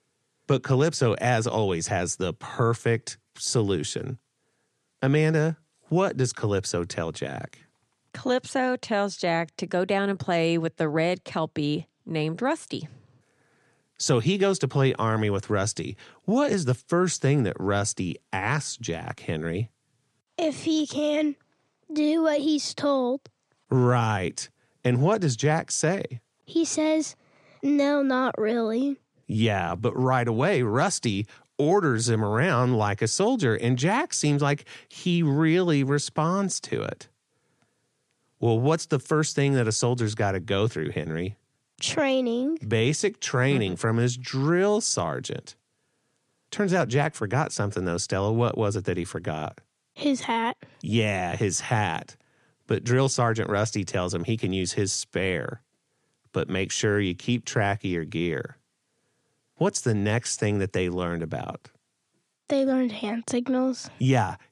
But Calypso, as always, has the perfect solution Amanda. What does Calypso tell Jack? Calypso tells Jack to go down and play with the red Kelpie named Rusty. So he goes to play army with Rusty. What is the first thing that Rusty asks Jack, Henry? If he can do what he's told. Right. And what does Jack say? He says, No, not really. Yeah, but right away, Rusty. Orders him around like a soldier, and Jack seems like he really responds to it. Well, what's the first thing that a soldier's got to go through, Henry? Training. Basic training from his drill sergeant. Turns out Jack forgot something, though, Stella. What was it that he forgot? His hat. Yeah, his hat. But drill sergeant Rusty tells him he can use his spare, but make sure you keep track of your gear. What's the next thing that they learned about? They learned hand signals. Yeah,